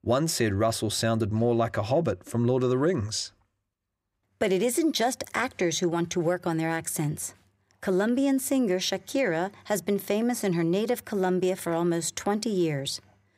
One said Russell sounded more like a hobbit from Lord of the Rings. But it isn't just actors who want to work on their accents. Colombian singer Shakira has been famous in her native Colombia for almost 20 years.